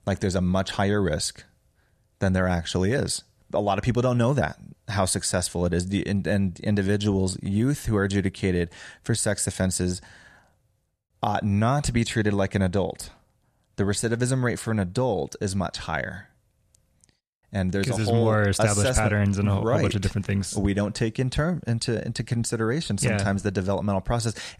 like there's a much higher risk than there actually is. A lot of people don't know that, how successful it is. The in, and individuals, youth who are adjudicated for sex offenses, ought not to be treated like an adult. The recidivism rate for an adult is much higher, and there's a there's whole more established assessment. patterns and a whole right. a bunch of different things we don't take in term, into into consideration. Sometimes yeah. the developmental process